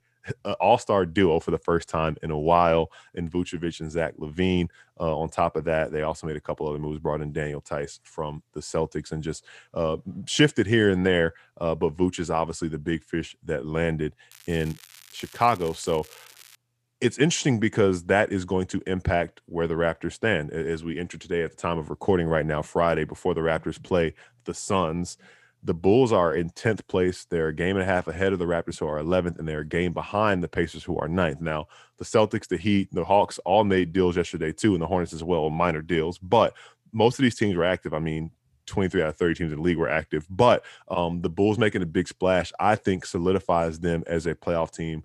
all star duo for the first time in a while, and Vucevic and Zach Levine. Uh, on top of that, they also made a couple other moves, brought in Daniel Tice from the Celtics and just uh, shifted here and there. Uh, but Vuce is obviously the big fish that landed in Chicago. So it's interesting because that is going to impact where the Raptors stand as we enter today at the time of recording right now, Friday, before the Raptors play the Suns. The Bulls are in 10th place. They're a game and a half ahead of the Raptors, who are 11th, and they're a game behind the Pacers, who are 9th. Now, the Celtics, the Heat, the Hawks all made deals yesterday, too, and the Hornets as well, minor deals, but most of these teams are active. I mean, 23 out of 30 teams in the league were active, but um, the bulls making a big splash, I think, solidifies them as a playoff team.